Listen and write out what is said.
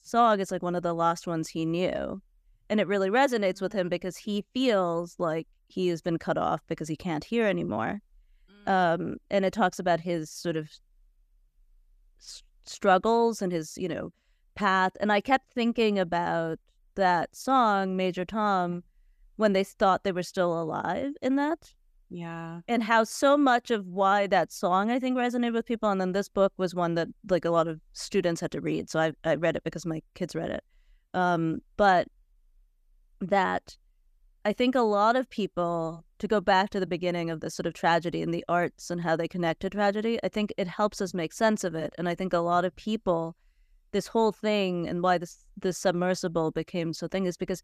song is like one of the lost ones he knew and it really resonates with him because he feels like he has been cut off because he can't hear anymore mm-hmm. um and it talks about his sort of st- Struggles and his, you know, path. And I kept thinking about that song, Major Tom, when they thought they were still alive in that, yeah, and how so much of why that song, I think, resonated with people. and then this book was one that, like, a lot of students had to read. so i I read it because my kids read it. um, but that. I think a lot of people, to go back to the beginning of this sort of tragedy and the arts and how they connect to tragedy, I think it helps us make sense of it. And I think a lot of people, this whole thing and why this, this submersible became so thing is because